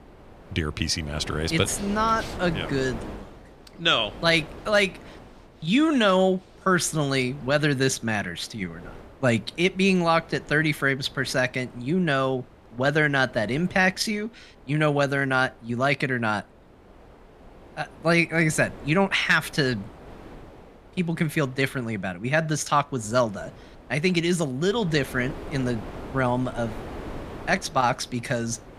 Dear PC Master Race, but it's not a yeah. good look. No. Like like you know personally whether this matters to you or not. Like it being locked at 30 frames per second, you know whether or not that impacts you, you know whether or not you like it or not. Uh, like like I said, you don't have to people can feel differently about it. We had this talk with Zelda. I think it is a little different in the realm of Xbox because